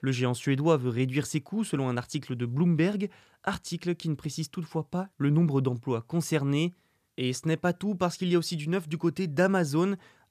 Le géant suédois veut réduire ses coûts, selon un article de Bloomberg, article qui ne précise toutefois pas le nombre d'emplois concernés. Et ce n'est pas tout parce qu'il y a aussi du neuf du côté d'Amazon.